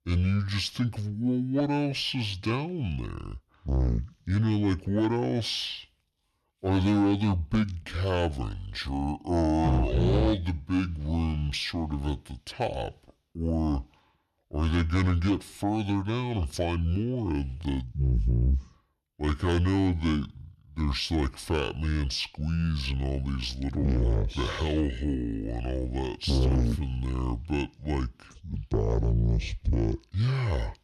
And you just think, well, what else is down there? Right. You know, like what else? Are there other big caverns, or or are mm-hmm. all the big rooms sort of at the top, or are they going to get further down and find more of the? Mm-hmm. Like I know they there's like Fat Man Squeeze and all these little yes. like the Hell Hole and all that right. stuff in there, but like the bottomless pit, yeah.